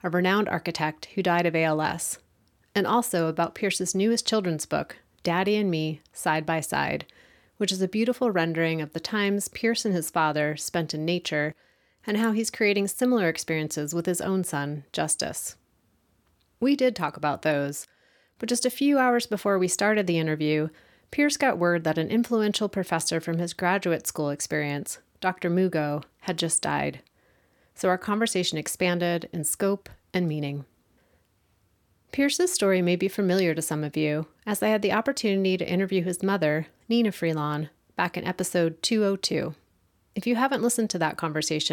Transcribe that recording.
a renowned architect who died of ALS, and also about Pierce's newest children's book, Daddy and Me Side by Side, which is a beautiful rendering of the times Pierce and his father spent in nature. And how he's creating similar experiences with his own son, Justice. We did talk about those, but just a few hours before we started the interview, Pierce got word that an influential professor from his graduate school experience, Dr. Mugo, had just died. So our conversation expanded in scope and meaning. Pierce's story may be familiar to some of you, as I had the opportunity to interview his mother, Nina Freelon, back in episode 202. If you haven't listened to that